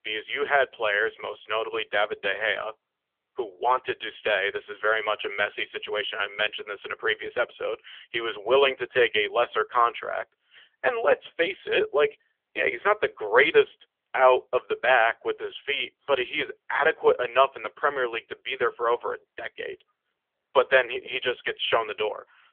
because you had players, most notably David De Gea, who wanted to stay. This is very much a messy situation. I mentioned this in a previous episode. He was willing to take a lesser contract, and let's face it, like, yeah, he's not the greatest. Out of the back with his feet, but he is adequate enough in the Premier League to be there for over a decade, but then he, he just gets shown the door.